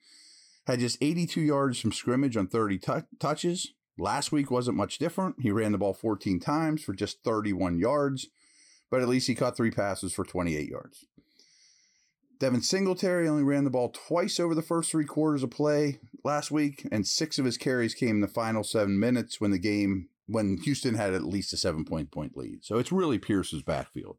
had just 82 yards from scrimmage on 30 t- touches. Last week wasn't much different. He ran the ball 14 times for just 31 yards, but at least he caught three passes for 28 yards. Devin Singletary only ran the ball twice over the first three quarters of play last week, and six of his carries came in the final seven minutes when the game, when Houston had at least a seven point, point lead. So it's really Pierce's backfield.